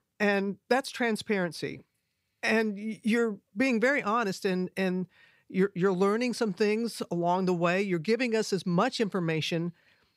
and that's transparency. And you're being very honest and, and you're, you're learning some things along the way. You're giving us as much information